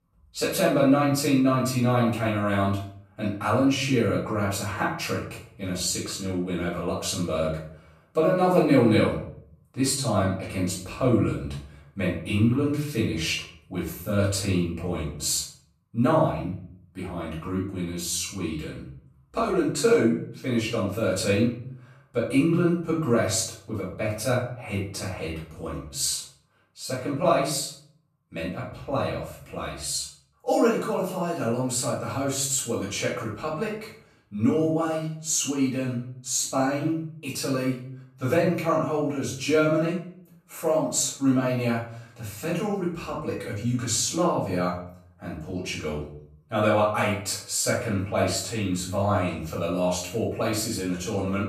september 1999 came around and alan shearer grabs a hat trick in a 6-0 win over luxembourg but another nil-nil this time against poland meant england finished with 13 points 9 behind group winners sweden poland too finished on 13 but England progressed with a better head to head points. Second place meant a playoff place. Already qualified alongside the hosts were the Czech Republic, Norway, Sweden, Spain, Italy, the then current holders Germany, France, Romania, the Federal Republic of Yugoslavia, and Portugal. Now there were eight second place teams vying for the last four places in the tournament.